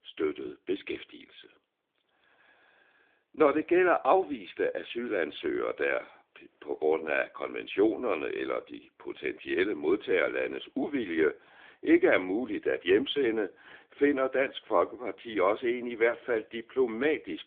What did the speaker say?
støttet beskæftigelse. Når det gælder afviste asylansøgere, der på grund af konventionerne eller de potentielle modtagerlandes uvilje ikke er muligt at hjemsende, finder Dansk Folkeparti også en i hvert fald